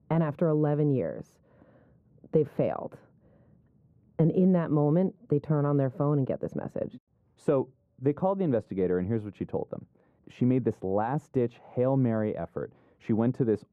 And after 11 years, they've failed. And in that moment, they turn on their phone and get this message. So they called the investigator, and here's what she told them She made this last ditch Hail Mary effort. She went to this